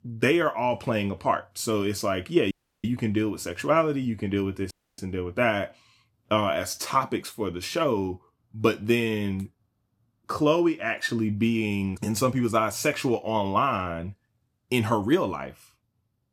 they are all playing a part. So it's like, yeah, you can deal with sexuality, you can deal with this and deal with that, uh, as topics for the show, but then Chloe actually being in some people's eyes sexual online in her real life